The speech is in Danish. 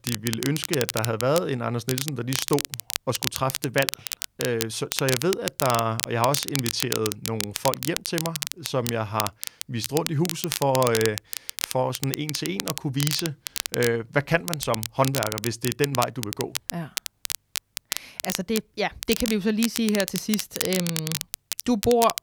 de ville ønske at der havde været en Anders Nielsen Der lige stod og skulle træffe det valg øh, så, så jeg ved at der og jeg har også inviteret nogle folk hjem til mig Som jeg har vist rundt i huset For, øh, for sådan en til en og kunne vise øh, Hvad kan man som håndværker Hvis det er den vej du vil gå ja. Altså det, ja, det kan vi jo så lige sige her til sidst øhm, Du bor øh,